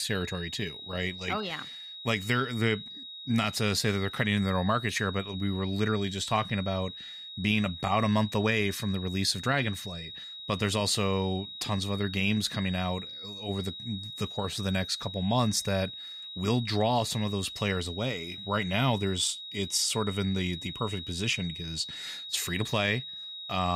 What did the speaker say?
territory too, right? Like, oh, yeah. Like they're the not to say that they're cutting in their own market share, but we were literally just talking about being about a month away from the release of Dragonflight. But there's also tons of other games coming out over the the course of the next couple months that. Will draw some of those players away. Right now, there's, it's sort of in the, the perfect position because it's free to play.